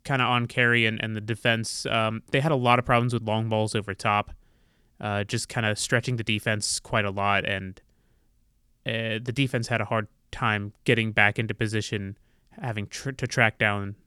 kind of on carry and, and, the defense, um, they had a lot of problems with long balls over top, uh, just kind of stretching the defense quite a lot. And, uh, the defense had a hard time getting back into position, having tr- to track down